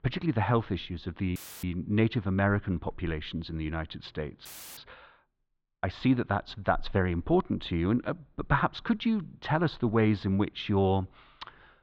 particularly, the health issues of the Native American populations in the United States. I see that that's that's very important to you, and uh, but perhaps could you tell us the ways in which your